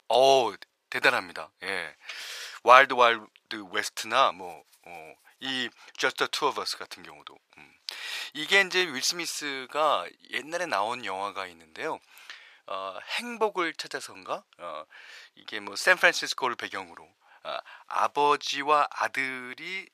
어 대단합니다. 예. 네. Wild Wild West나, 뭐, 어, 이 Just the Two of Us 같은 경우도. 음. 이게 이제 윌 스미스가 옛날에 나온 영화가 있는데요. 어, 행복을 찾아서인가? 어, 이게 뭐, 샌프란시스코를 배경으로. 아, 아버지와 아들이